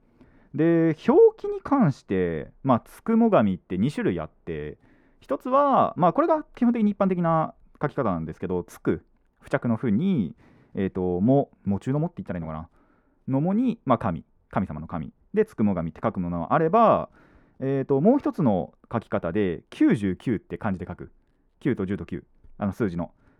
。で表記に関して、まあ、つくも神って2種類あって1つは、まあ、これが基本的に一般的な書き方なんですけど「つく」付着のふうに「えー、とも、もちゅのもって言ったらいいのかな。のもに、まあ、神、神様の神。で、つくも神って書くものがあれば、えーと、もう一つの書き方で、99って漢字で書く。9と10と9、あの数字の